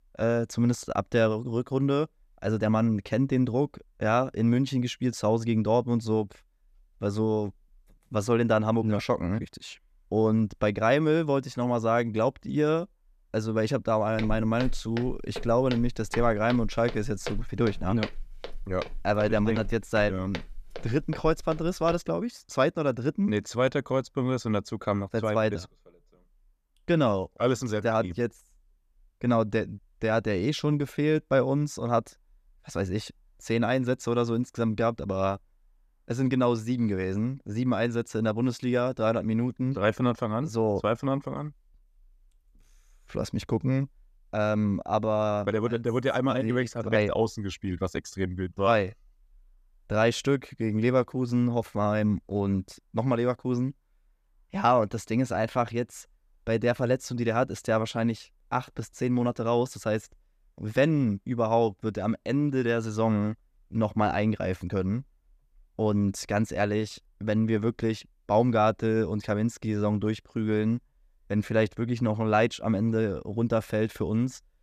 Äh, zumindest ab der Rückrunde. Also der Mann kennt den Druck. Ja, in München gespielt, zu Hause gegen Dortmund und so. Weil also, was soll denn da in Hamburg noch ja, schocken? Ne? richtig. Und bei Greimel wollte ich nochmal sagen: Glaubt ihr, also, weil ich habe da meine Meinung zu, ich glaube nämlich, das Thema Greimel und Schalke ist jetzt zu so viel durch, ne? Ja. Ja. Weil der Mann hat jetzt seit. Ja. Dritten Kreuzbandriss war das, glaube ich, zweiten oder dritten? Ne, zweiter Kreuzbandriss und dazu kam noch Der zwei zweite. Genau. Alles in Serie. Der hat lieb. jetzt genau der der, der der eh schon gefehlt bei uns und hat was weiß ich zehn Einsätze oder so insgesamt gehabt, aber es sind genau sieben gewesen, sieben Einsätze in der Bundesliga, 300 Minuten. Drei von Anfang an. So. Zwei von Anfang an. Lass mich gucken, ähm, aber. Weil der wurde der wurde ja einmal äh, ein wenig außen gespielt, was extrem wild war. Drei Stück gegen Leverkusen, Hoffenheim und nochmal Leverkusen. Ja, und das Ding ist einfach jetzt, bei der Verletzung, die der hat, ist der wahrscheinlich acht bis zehn Monate raus. Das heißt, wenn überhaupt, wird er am Ende der Saison nochmal eingreifen können. Und ganz ehrlich, wenn wir wirklich Baumgartel und Kaminski die Saison durchprügeln, wenn vielleicht wirklich noch ein Leitsch am Ende runterfällt für uns,